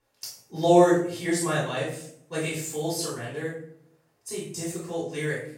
Lord, here's my life, like a full surrender, it's a difficult lyric